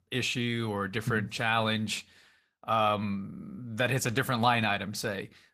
issue or a different challenge um, that hits a different line item. Say,